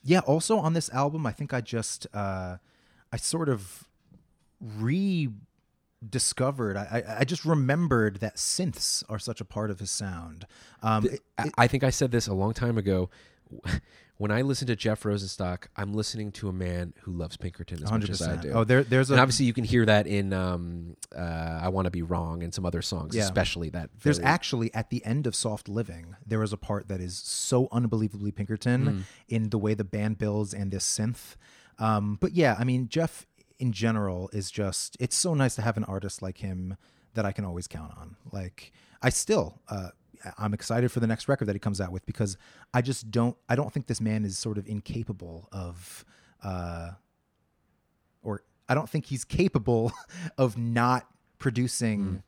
yeah. Also on this album, I think I just. Uh, I sort of rediscovered. I, I I just remembered that synths are such a part of his sound. Um, the, it, I, I think I said this a long time ago. when I listen to Jeff Rosenstock, I'm listening to a man who loves Pinkerton as 100%. much as I do. Oh, there there's and a, obviously you can hear that in um, uh, "I Want to Be Wrong" and some other songs, yeah. especially that. There's very... actually at the end of "Soft Living," there is a part that is so unbelievably Pinkerton mm. in the way the band builds and this synth. Um, but yeah i mean jeff in general is just it's so nice to have an artist like him that i can always count on like i still uh, i'm excited for the next record that he comes out with because i just don't i don't think this man is sort of incapable of uh or i don't think he's capable of not producing mm.